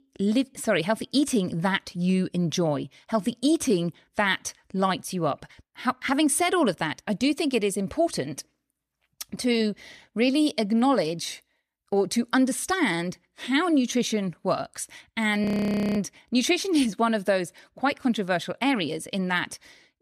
live sorry healthy eating that you enjoy healthy eating that lights you up How- having said all of that i do think it is important to really acknowledge or to understand how nutrition works. And nutrition is one of those quite controversial areas in that,